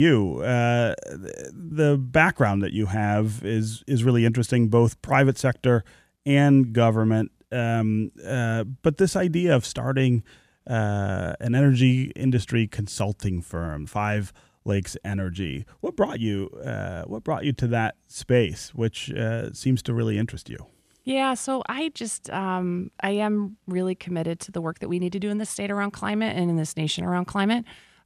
you uh, the background that you have is, is really interesting both private sector and government um, uh, but this idea of starting uh, an energy industry consulting firm five lakes energy what brought you uh, what brought you to that space which uh, seems to really interest you yeah so i just um, i am really committed to the work that we need to do in the state around climate and in this nation around